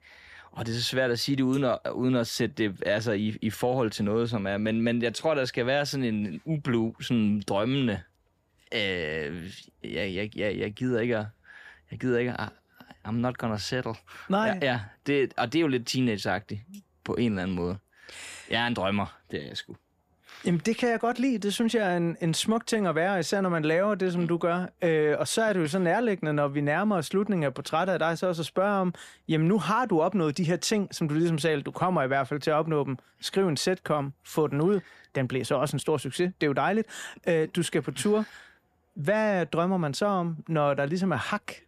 Og det er så svært at sige det, uden at, uden at sætte det altså, i, i forhold til noget, som er... Men, men jeg tror, der skal være sådan en, en ublu, sådan drømmende... Øh, jeg, jeg, jeg gider ikke at... Jeg gider ikke at... I'm not gonna settle. Nej. Ja, ja, det, og det er jo lidt teenage på en eller anden måde. Jeg er en drømmer, det er jeg sgu. Jamen, det kan jeg godt lide. Det synes jeg er en, en smuk ting at være, især når man laver det, som du gør. Øh, og så er det jo så nærliggende, når vi nærmer os slutningen af portrættet af dig, så også at spørge om, jamen, nu har du opnået de her ting, som du ligesom sagde, at du kommer i hvert fald til at opnå dem. Skriv en sitcom, få den ud. Den bliver så også en stor succes. Det er jo dejligt. Øh, du skal på tur hvad drømmer man så om, når der ligesom er hak